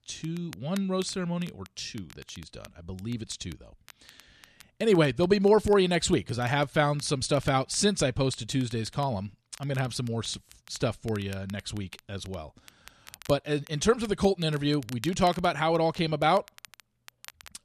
two one rose ceremony or two that she's done i believe it's two though anyway there'll be more for you next week because i have found some stuff out since i posted tuesday's column I'm going to have some more stuff for you next week as well. But in terms of the Colton interview, we do talk about how it all came about.